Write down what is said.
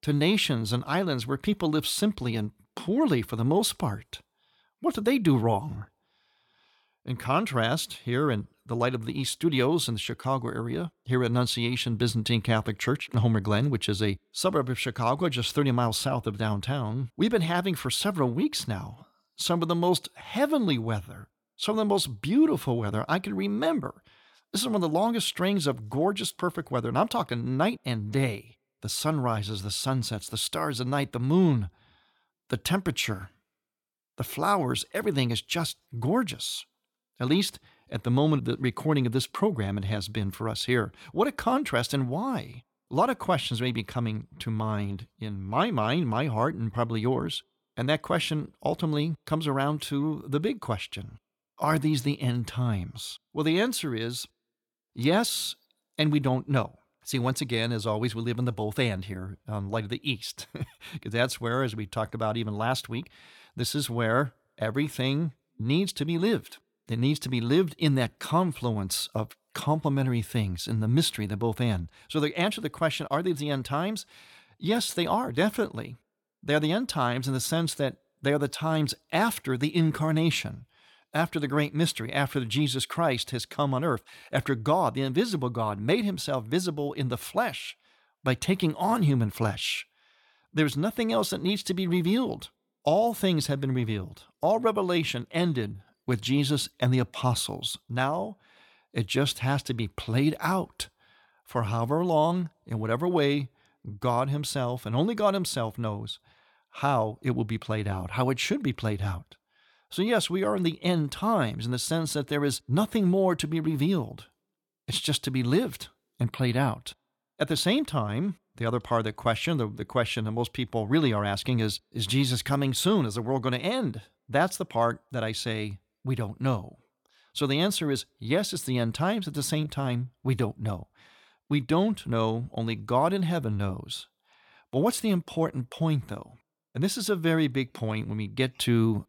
to nations and islands where people live simply and Poorly, for the most part. What did they do wrong? In contrast, here in the light of the East Studios in the Chicago area, here at Annunciation Byzantine Catholic Church in Homer Glen, which is a suburb of Chicago just 30 miles south of downtown, we've been having for several weeks now some of the most heavenly weather, some of the most beautiful weather I can remember. This is one of the longest strings of gorgeous, perfect weather, and I'm talking night and day—the sunrises, the sunsets, the stars at night, the moon. The temperature, the flowers, everything is just gorgeous. At least at the moment of the recording of this program, it has been for us here. What a contrast, and why? A lot of questions may be coming to mind in my mind, my heart, and probably yours. And that question ultimately comes around to the big question Are these the end times? Well, the answer is yes, and we don't know. See, once again, as always, we live in the both end here, um, light of the east, because that's where, as we talked about even last week, this is where everything needs to be lived. It needs to be lived in that confluence of complementary things, in the mystery, the both end. So the answer the question, are these the end times? Yes, they are, definitely. They're the end times in the sense that they're the times after the Incarnation. After the great mystery, after Jesus Christ has come on earth, after God, the invisible God, made himself visible in the flesh by taking on human flesh, there's nothing else that needs to be revealed. All things have been revealed. All revelation ended with Jesus and the apostles. Now it just has to be played out for however long, in whatever way, God Himself, and only God Himself, knows how it will be played out, how it should be played out. So, yes, we are in the end times in the sense that there is nothing more to be revealed. It's just to be lived and played out. At the same time, the other part of the question, the the question that most people really are asking is Is Jesus coming soon? Is the world going to end? That's the part that I say we don't know. So, the answer is yes, it's the end times. At the same time, we don't know. We don't know, only God in heaven knows. But what's the important point, though? And this is a very big point when we get to